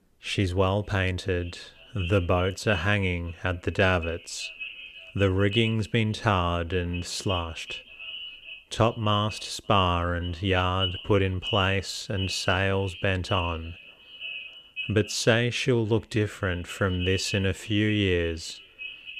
She's well painted. The boats are hanging at the davits. The rigging's been tarred and slashed. Topmast spar and yard put in place and sails bent on. But say she'll look different from this in a few years,